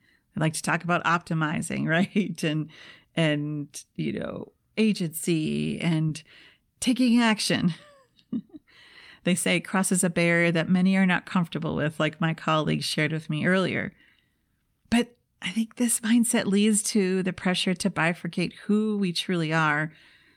they like to talk about optimizing right and and you know agency and taking action they say it crosses a barrier that many are not comfortable with like my colleagues shared with me earlier but i think this mindset leads to the pressure to bifurcate who we truly are